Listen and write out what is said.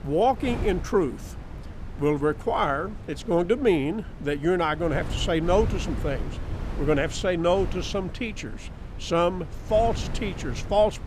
walking in truth will require, it's going to mean that you're not going to have to say no to some things. We're going to have to say no to some teachers, some false teachers, false